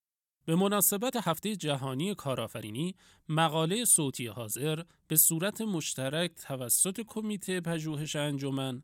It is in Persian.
به مناسبت هفته جهانی کارآفرینی مقاله صوتی حاضر به صورت مشترک توسط کمیته پژوهش انجمن